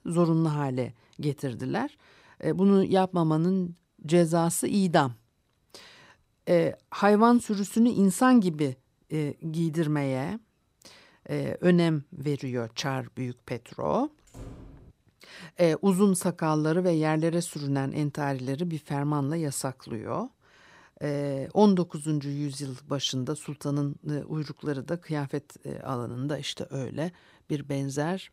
zorunlu hale getirdiler. E, bunu yapmamanın cezası idam. E, hayvan sürüsünü insan gibi e, giydirmeye e, önem veriyor. Çar büyük Petro e, uzun sakalları ve yerlere sürünen entarileri bir fermanla yasaklıyor. 19. yüzyıl başında sultanın uyrukları da kıyafet alanında işte öyle bir benzer